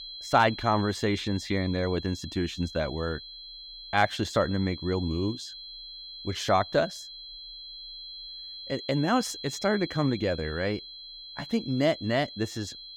side conversations here and there with institutions that were actually starting to make real moves, which shocked us. And, and now it's, it's starting to come together, right? I think net, net, this is